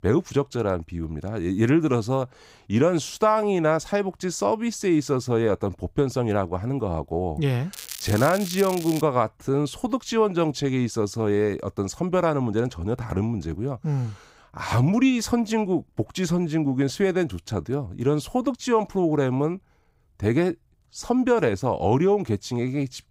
부적절한 비유입니다. 예를 들어서 이런 수당이나 사회복지 서비스에 있어서의 어떤 보편성이라고 하는 거하고 예. 재난지원금과 같은 소득지원 정책에 있어서의 어떤 선별하는 문제는 전혀 다른 문제고요. 음. 아무리 선진국, 복지 선진국인 스웨덴조차도요, 이런 소득지원 프로그램은 대개 선별해서 어려운 계층에게